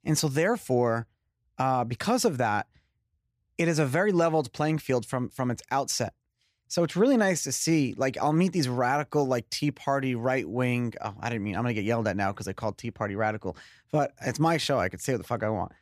and so, therefore, uh, because of that, it is a very leveled playing field from from its outset. So it's really nice to see, like, I'll meet these radical, like, Tea Party right wing. Oh, I didn't mean I'm going to get yelled at now because I called Tea Party radical, but it's my show. I could say what the fuck I want.